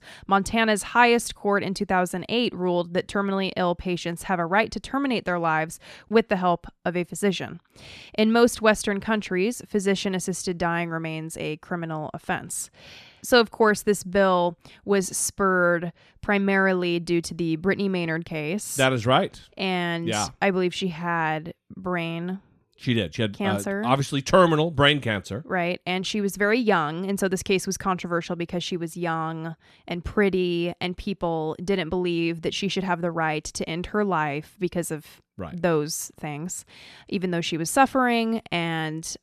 Montana's highest court in 2000- 2008 ruled that terminally ill patients have a right to terminate their lives with the help of a physician in most western countries physician-assisted dying remains a criminal offense so of course this bill was spurred primarily due to the brittany maynard case that is right and yeah. i believe she had brain she did she had cancer uh, obviously terminal brain cancer right and she was very young and so this case was controversial because she was young and pretty and people didn't believe that she should have the right to end her life because of right. those things even though she was suffering and